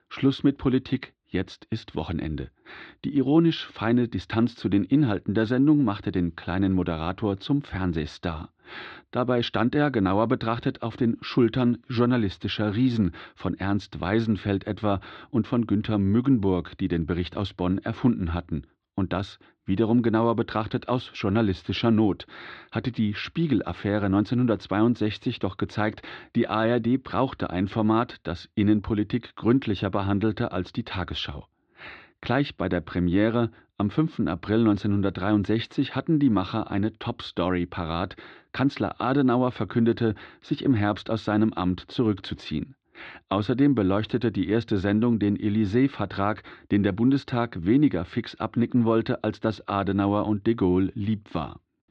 Schluss mit Politik, jetzt ist Wochenende. Die ironisch feine Distanz zu den Inhalten der Sendung machte den kleinen Moderator zum Fernsehstar. Dabei stand er genauer betrachtet auf den Schultern journalistischer Riesen von Ernst Weisenfeld etwa und von Günter Müggenburg, die den Bericht aus Bonn erfunden hatten. Und das wiederum genauer betrachtet aus journalistischer Not hatte die Spiegelaffäre 1962 doch gezeigt, die ARD brauchte ein Format, das Innenpolitik gründlicher behandelte als die Tagesschau. Gleich bei der Premiere, am 5. April 1963, hatten die Macher eine Top-Story parat. Kanzler Adenauer verkündete, sich im Herbst aus seinem Amt zurückzuziehen. Außerdem beleuchtete die erste Sendung den Élysée-Vertrag, den der Bundestag weniger fix abnicken wollte, als dass Adenauer und de Gaulle lieb war.